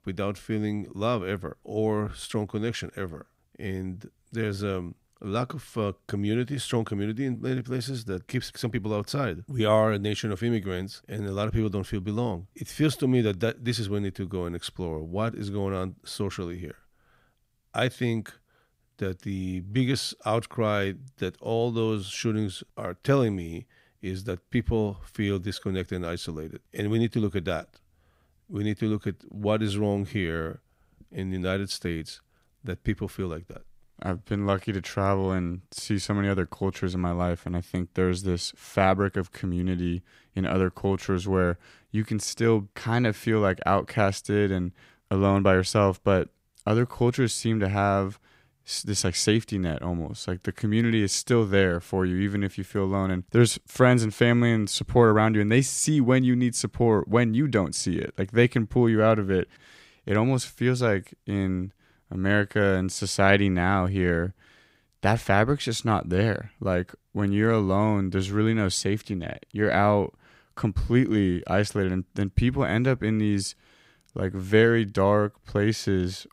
without feeling love ever or strong connection ever. And there's a, a lack of a community, strong community in many places that keeps some people outside. We are a nation of immigrants, and a lot of people don't feel belong. It feels to me that, that this is where we need to go and explore what is going on socially here. I think. That the biggest outcry that all those shootings are telling me is that people feel disconnected and isolated. And we need to look at that. We need to look at what is wrong here in the United States that people feel like that. I've been lucky to travel and see so many other cultures in my life. And I think there's this fabric of community in other cultures where you can still kind of feel like outcasted and alone by yourself. But other cultures seem to have this like safety net almost like the community is still there for you even if you feel alone and there's friends and family and support around you and they see when you need support when you don't see it like they can pull you out of it it almost feels like in america and society now here that fabric's just not there like when you're alone there's really no safety net you're out completely isolated and then people end up in these like very dark places